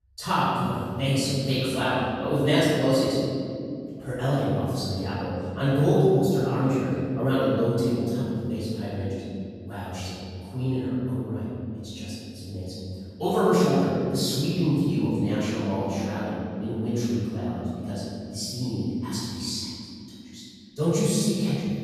topped with a vase of fake flowers. But with Nancy Pelosi, it's her elegant office in the Capitol on gold upholstered armchairs around a low table topped with a vase of hydrangeas. Wow, she's a queen in her own right. It's just, it's amazing. Over her shoulder, the sweeping view of the National Mall is shrouded in wintry clouds because the scene has to be set. Don't you see? Don't you see? Can't you?